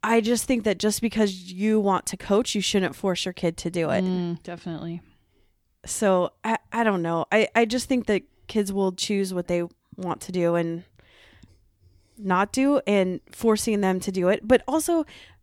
I just think that just because you want to coach, you shouldn't force your kid to do it. Mm, definitely. So I, I don't know. I, I just think that. Kids will choose what they want to do and not do, and forcing them to do it. But also,